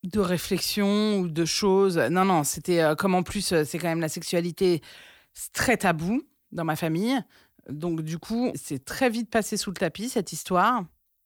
de réflexion ou de choses. Non non, c'était comme en plus c'est quand même la sexualité très tabou dans ma famille. Donc du coup, c'est très vite passé sous le tapis cette histoire.